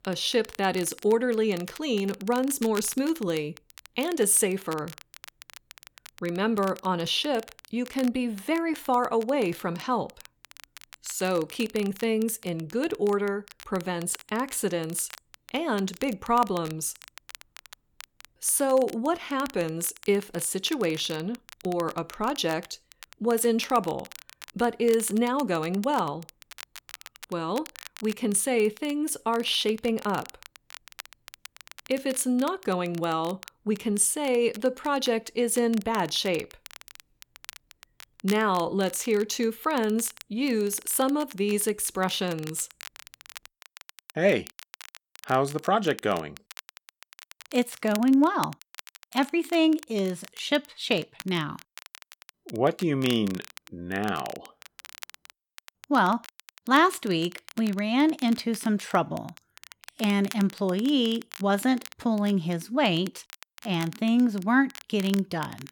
A ship that is orderly and clean runs more smoothly and is safer. Remember, on a ship, you can be very far away from help. So, keeping things in good order prevents accidents and big problems. So, what happens if a situation or a project was in trouble but is now going well? Well, we can say things are shaping up. If it's not going well, we can say the project is in bad shape. Now, let's hear two friends use some of these expressions Hey, how's the project going? It's going well. Everything is ship shape now. What do you mean now? Well, last week we ran into some trouble. An employee wasn't pulling his weight and things weren't getting done.